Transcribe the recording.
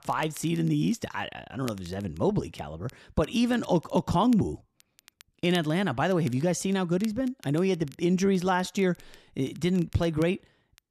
five seed in the East? I, I don't know if there's Evan Mobley caliber, but even Okongwu ok- in Atlanta, by the way, have you guys seen how good he's been? I know he had the injuries last year, it didn't play great.